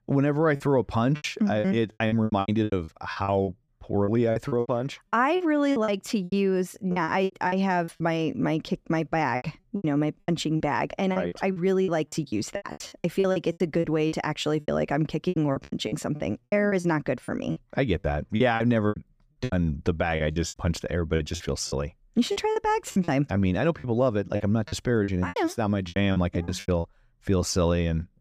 whenever i throw a punch mm-hmm. I, it, i'm reminded of how Poorly, I throw a punch. I really like to use. Yeah, I I have my my kick my bag. You know my punching bag, and right. I, I really like to use that. I feel like it's a good way to actually feel like I'm kicking or punching something. Air is not good for me. I get that. Yeah, I've never done the bag. I just punch the air, but it just feels silly. You should try the bag sometime. I mean, I know people love it. Like I'm not disparaging. it. it's I know. not my jam. Like yeah. I just feel feel silly, and